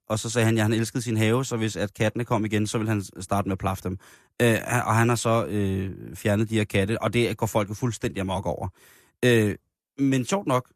og så sagde han, at han elskede sin have, så hvis at kattene kom igen, så vil han starte med at dem. Øh, og han har så øh, fjernet de her katte, og det går folk jo fuldstændig amok over. Øh, men sjovt nok,